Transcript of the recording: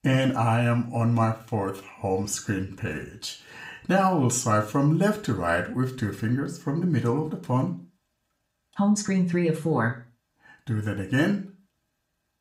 And I am on my fourth home screen page. Now we'll swipe from left to right with two fingers from the middle of the phone. Home screen three of four. Do that again.